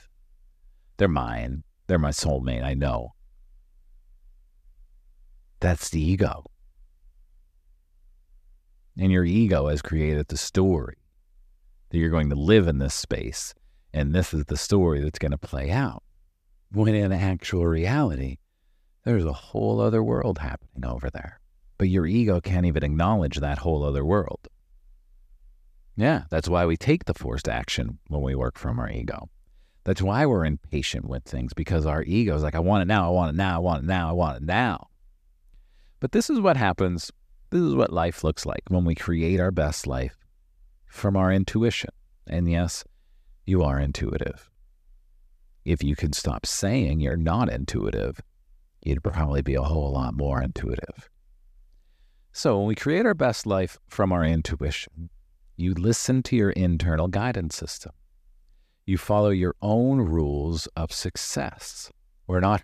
They're mine, they're my soulmate. I know. That's the ego. And your ego has created the story that you're going to live in this space, and this is the story that's going to play out. When in actual reality, there's a whole other world happening over there. But your ego can't even acknowledge that whole other world. Yeah, that's why we take the forced action when we work from our ego. That's why we're impatient with things, because our ego is like, I want it now, I want it now, I want it now, I want it now. But this is what happens. This is what life looks like when we create our best life from our intuition. And yes, you are intuitive. If you can stop saying you're not intuitive, you'd probably be a whole lot more intuitive. So, when we create our best life from our intuition, you listen to your internal guidance system. You follow your own rules of success. We're not